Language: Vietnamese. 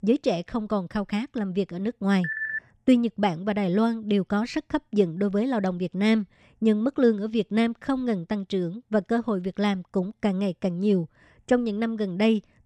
giới trẻ không còn khao khát làm việc ở nước ngoài. Tuy Nhật Bản và Đài Loan đều có sức hấp dẫn đối với lao động Việt Nam, nhưng mức lương ở Việt Nam không ngừng tăng trưởng và cơ hội việc làm cũng càng ngày càng nhiều. Trong những năm gần đây,